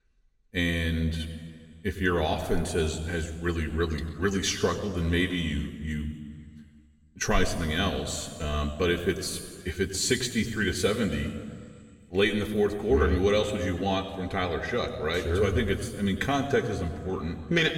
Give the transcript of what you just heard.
and if your offense has, has really really really struggled then maybe you you try something else um, but if it's if it's 63 to 70 late in the fourth quarter right. I mean, what else would you want from tyler shuck right sure. so i think it's i mean context is important i mean